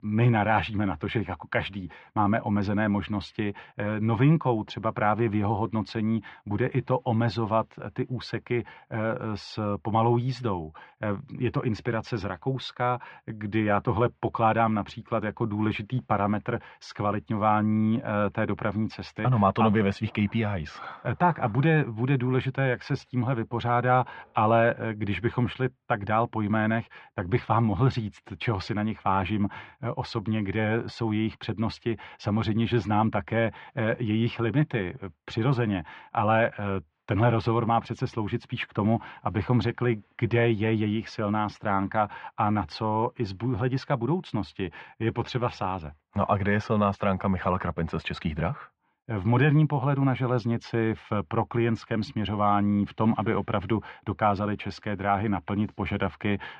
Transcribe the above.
My narážíme na to, že jako každý máme omezené možnosti. Novinkou třeba právě v jeho hodnocení bude i to omezovat ty úseky s pomalou jízdou. Je to inspirace z Rakouska, kdy já tohle pokládám například jako důležitý parametr zkvalitňování té dopravní cesty. Ano, má to aby, nově ve svých KPIs. Tak a bude, bude důležité, jak se s tímhle vypořádá, ale když bychom šli tak dál po jménech, tak bych vám mohl říct, čeho si na nich vážím osobně, kde jsou jejich přednosti. Samozřejmě, že znám také jejich limity, přirozeně, ale tenhle rozhovor má přece sloužit spíš k tomu, abychom řekli, kde je jejich silná stránka a na co i z hlediska budoucnosti je potřeba sázet. No a kde je silná stránka Michala Krapence z Českých drah? V moderním pohledu na železnici, v proklientském směřování, v tom, aby opravdu dokázali české dráhy naplnit požadavky,